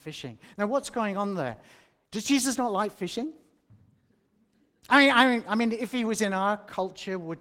fishing now what's going on there does jesus not like fishing I mean, I, mean, I mean if he was in our culture